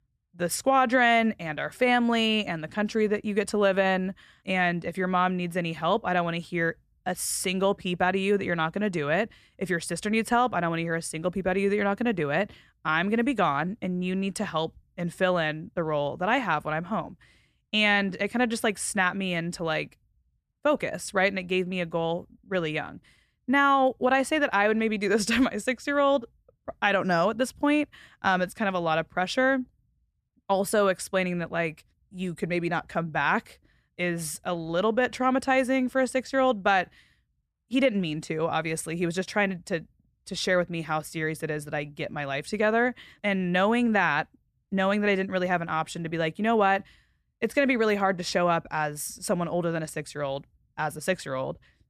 the squadron and our family and the country that you get to live in. And if your mom needs any help, I don't want to hear. A single peep out of you that you're not gonna do it. If your sister needs help, I don't wanna hear a single peep out of you that you're not gonna do it. I'm gonna be gone and you need to help and fill in the role that I have when I'm home. And it kind of just like snapped me into like focus, right? And it gave me a goal really young. Now, would I say that I would maybe do this to my six year old? I don't know at this point. Um, it's kind of a lot of pressure. Also, explaining that like you could maybe not come back is a little bit traumatizing for a six-year-old but he didn't mean to obviously he was just trying to, to to share with me how serious it is that i get my life together and knowing that knowing that i didn't really have an option to be like you know what it's going to be really hard to show up as someone older than a six-year-old as a six-year-old